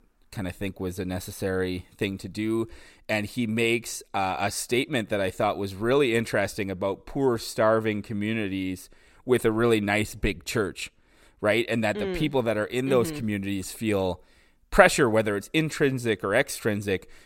kind of think was a necessary thing to do. And he makes uh, a statement that I thought was really interesting about poor, starving communities with a really nice big church, right? And that the mm. people that are in those mm-hmm. communities feel pressure whether it's intrinsic or extrinsic